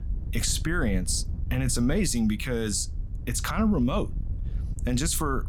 experience. And it's amazing because it's kind of remote. And just for,